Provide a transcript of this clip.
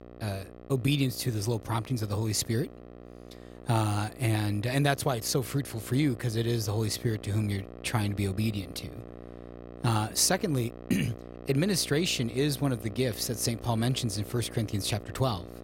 Uh, obedience to those little promptings of the Holy Spirit, uh, and and that's why it's so fruitful for you because it is the Holy Spirit to whom you're trying to be obedient to. Uh, secondly, administration is one of the gifts that Saint Paul mentions in First Corinthians chapter twelve,